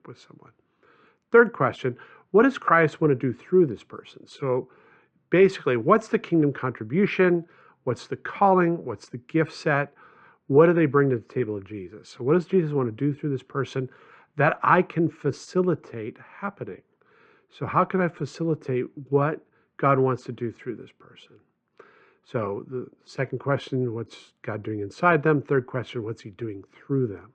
with someone. Third question: What does Christ want to do through this person? So basically, what's the kingdom contribution? What's the calling? What's the gift set? What do they bring to the table of Jesus? So, what does Jesus want to do through this person that I can facilitate happening? So, how can I facilitate what God wants to do through this person? So the second question, what's God doing inside them? Third question, what's he doing through them?